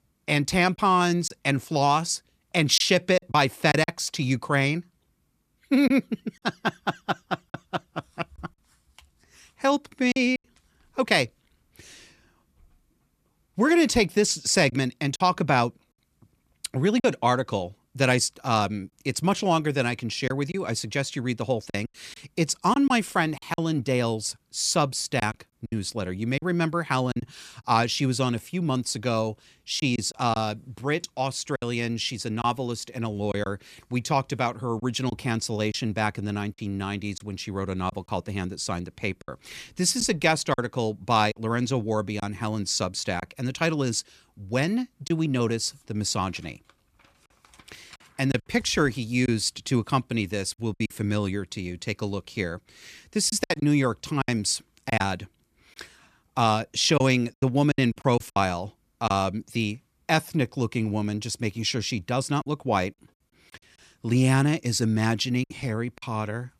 and tampons and floss and ship it by FedEx to Ukraine? Help me. Okay. We're going to take this segment and talk about a really good article. That I, um, it's much longer than I can share with you. I suggest you read the whole thing. It's on my friend Helen Dale's Substack newsletter. You may remember Helen. Uh, she was on a few months ago. She's a Brit Australian. She's a novelist and a lawyer. We talked about her original cancellation back in the 1990s when she wrote a novel called The Hand That Signed the Paper. This is a guest article by Lorenzo Warby on Helen's Substack. And the title is When Do We Notice the Misogyny? And the picture he used to accompany this will be familiar to you. Take a look here. This is that New York Times ad uh, showing the woman in profile, um, the ethnic looking woman, just making sure she does not look white. Leanna is imagining Harry Potter